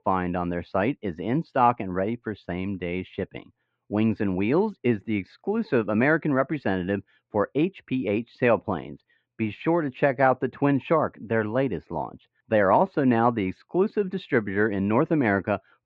find on their site is in stock and ready for same day shipping. Wings and Wheels is the exclusive American representative for HPH sailplanes. Be sure to check out the Twin Shark, their latest launch. They are also now the exclusive distributor in North America